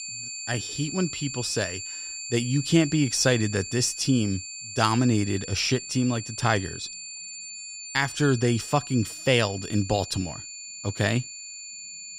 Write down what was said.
I hate I hate when people say that you can't be excited that this team dominated a shit team like the Tigers after they fucking failed in Baltimore. Okay?